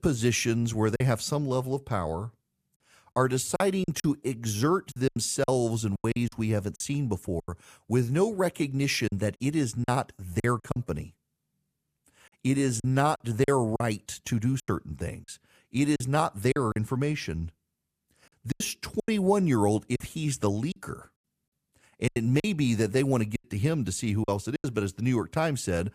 positions where they have some level of power are deciding to exert themselves in ways we haven't seen before with no recognition that it is not their company. It is not their right to do certain things. It is not their information. This 21 year old, if he's the leaker, and it may be that they want to get to him to see who else it is, but as the New York Times said,